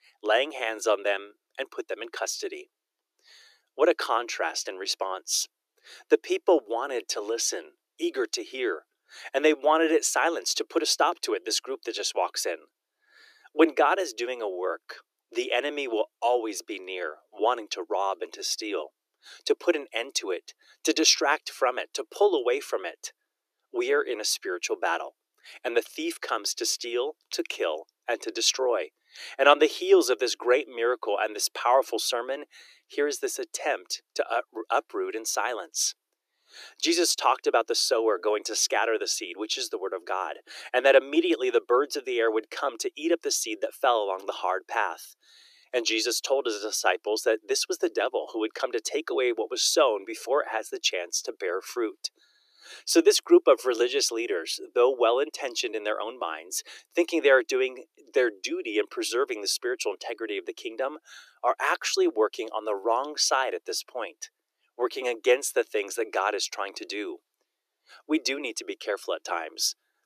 laying hands on them and put them in custody. what a contrast in response the people wanted to listen eager to hear and they wanted it silenced to put a stop to it this group that just walks in when god is doing a work the enemy will always be near wanting to rob and to steal to put an end to it. To distract from it, to pull away from it. We are in a spiritual battle, and the thief comes to steal, to kill, and to destroy. And on the heels of this great miracle and this powerful sermon, here is this attempt to uproot in silence. Jesus talked about the sower going to scatter the seed, which is the word of God, and that immediately the birds of the air would come to eat up the seed that fell along the hard path. And Jesus told his disciples that this was the devil who would come to take away what was sown before it has the chance to bear fruit. So, this group of religious leaders, though well intentioned in their own minds, thinking they are doing their duty in preserving the spiritual integrity of the kingdom, are actually working on the wrong side at this point, working against the things that God is trying to do. We do need to be careful at times